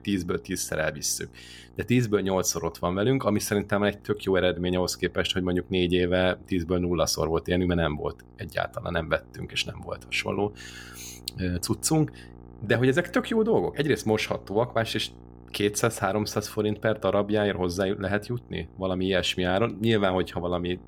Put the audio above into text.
tízből tízszer elvisszük, de tízből nyolcszor ott van velünk, ami szerintem egy tök jó eredmény ahhoz képest, hogy mondjuk négy éve tízből nullaszor volt élni, mert nem volt egyáltalán, nem vettünk, és nem volt hasonló cuccunk, de hogy ezek tök jó dolgok. Egyrészt moshatóak, és 200-300 forint per darabjáért hozzá lehet jutni valami ilyesmi áron. Nyilván, ha valami